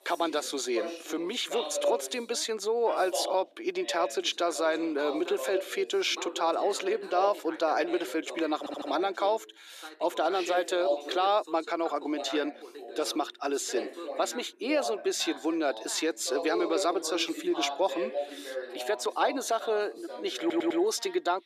kann man das so sehen. Für mich wirkt es trotzdem ein bisschen so, als ob Edin Terzic da sein äh, Mittelfeldfetisch total ausleben darf und da ein Mittelfeldspieler nach dem anderen kauft. Auf der anderen Seite, klar, man kann auch argumentieren, das macht alles Sinn. Was mich eher so ein bisschen wundert, ist jetzt, wir haben über Sabitzer schon viel gesprochen. Ich werde so eine Sache nicht los, den